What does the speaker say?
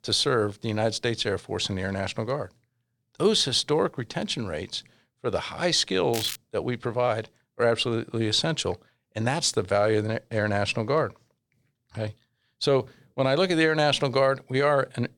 to serve the united states air force and the air national guard. those historic retention rates for the high skills that we provide are absolutely essential, and that's the value of the air national guard. okay. so when i look at the air national guard, we are an